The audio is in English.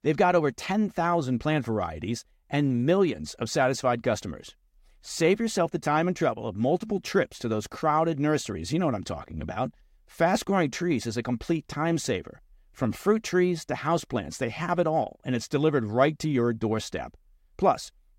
they've got over 10,000 plant varieties and millions of satisfied customers. Save yourself the time and trouble of multiple trips to those crowded nurseries. You know what I'm talking about. Fast Growing Trees is a complete time saver. From fruit trees to houseplants, they have it all, and it's delivered right to your doorstep. Plus,